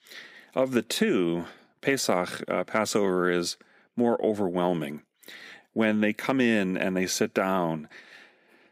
Of the two, Pesach uh, Passover is more overwhelming. When they come in and they sit down,